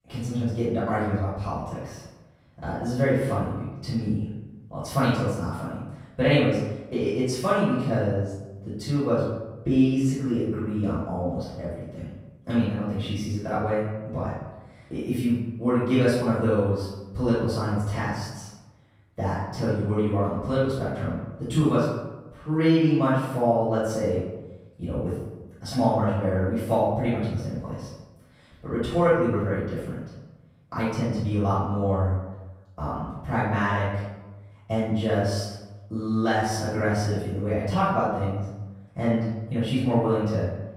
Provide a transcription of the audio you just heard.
can sometimes get into arguments about politics. Uh, this is very funny to me. Well, it's funny till it's not funny. But, anyways, it, it's funny because the two of us basically agree on almost everything. I mean, I don't think she sees it that way, but if you were to give us one of those political science tests that tell you where you are on the political spectrum, the two of us pretty much fall, let's say, you know with a small margin of error we fall pretty much in the same place but rhetorically we're very different i tend to be a lot more um, pragmatic and just less aggressive in the way i talk about things and you know she's more willing to